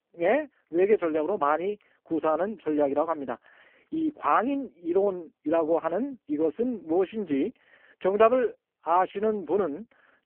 외계 전략으로 많이 구사하는 전략이라고 합니다. 이 광인 이론이라고 하는 이것은 무엇인지 정답을 아시는 분은